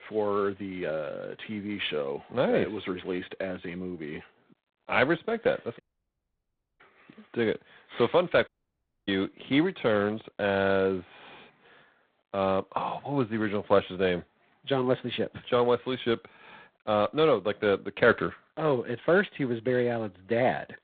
For the uh TV show. Nice. It was released as a movie. I respect that. That's cool. ninety. Dig it. So fun fact CW, he returns as uh oh, what was the original Flash's name? John Wesley Ship. John Wesley Ship. Uh no, no, like the the character. Oh, at first he was Barry Allen's dad.